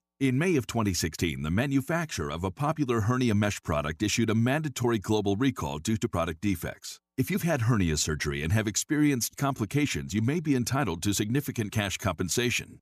In May of 2016, the manufacturer of a popular hernia mesh product issued a mandatory global recall due to product defects. If you've had hernia surgery and have experienced complications, you may be entitled to significant cash compensation.